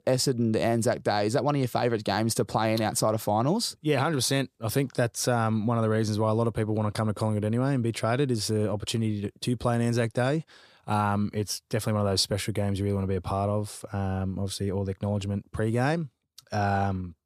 Essendon and anzac day is that one of your favourite games to play in outside of finals yeah 100% i think that's um, one of the reasons why a lot of people want to come to collingwood anyway and be traded is the opportunity to, to play an anzac day um, it's definitely one of those special games you really want to be a part of um, obviously all the acknowledgement pre-game um,